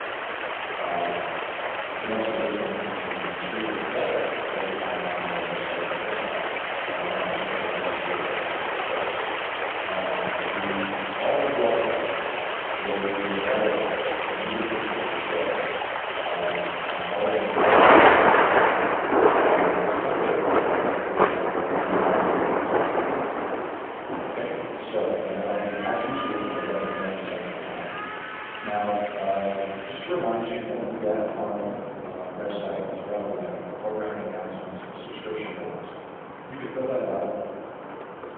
Um, you can also listen on the Spreaker player that we have on our website as well. Uh, that could make it a lot easier for a lot of folks. Uh, the, all of the broadcasts will be available immediately after the show uh, on all of the, all the platforms that we're on. Uh, the Sunday broadcast will be available Monday morning as our podcast. Okay, so and that'll be as usual at 11 a.m. Central Time. Now, uh, just to remind you, don't forget on our uh, website as well we have the programming announcements subscription box. You can fill that out,